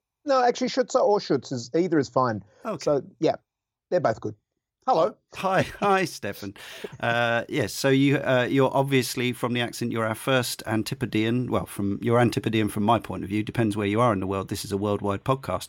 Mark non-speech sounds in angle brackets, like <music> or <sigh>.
no, actually Schützer or Schutz, is, either is fine. Okay. So, yeah, they're both good hello <laughs> hi hi Stefan uh, yes so you uh, you're obviously from the accent you're our first antipodean well from your antipodean from my point of view depends where you are in the world this is a worldwide